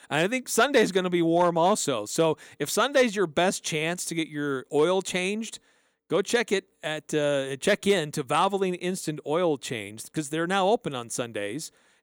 and i think sunday's going to be warm also so if sunday's your best chance to get your oil changed go check it at uh, check in to valvoline instant oil change because they're now open on sundays